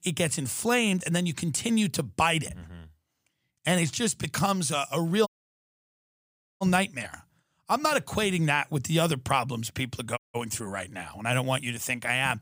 it gets inflamed, and then you continue to bite it. Mm-hmm. And it just becomes a, a real nightmare. I'm not equating that with the other problems people are going through right now. And I don't want you to think I am.